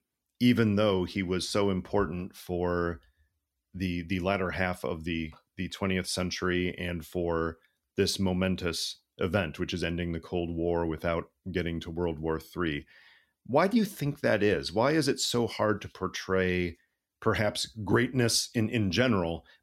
even though he was so important for the the latter half of the the 20th century and for this momentous. Event, which is ending the Cold War without getting to World War III. Why do you think that is? Why is it so hard to portray perhaps greatness in, in general,